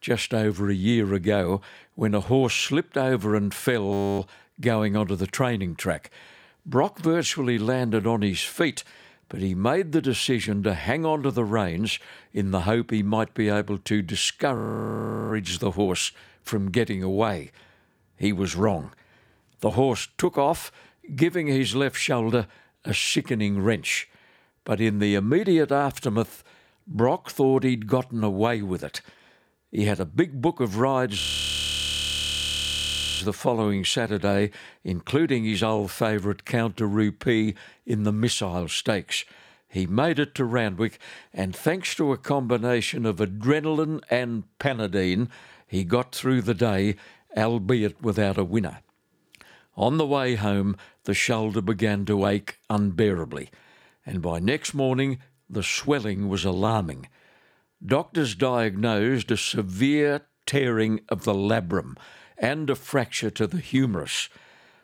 just over a year ago when a horse slipped over and fell going onto the training track. Brock virtually landed on his feet, but he made the decision to hang onto the reins in the hope he might be able to discourage the horse from getting away. He was wrong. The horse took off. Giving his left shoulder a sickening wrench. But in the immediate aftermath, Brock thought he'd gotten away with it. He had a big book of rides the following Saturday, including his old favourite counter rupee in the missile stakes. He made it to Randwick, and thanks to a combination of adrenaline and panadine, he got through the day, albeit without a winner. On the way home, the shoulder began to ache unbearably, and by next morning, the swelling was alarming. Doctors diagnosed a severe tearing of the labrum and a fracture to the humerus.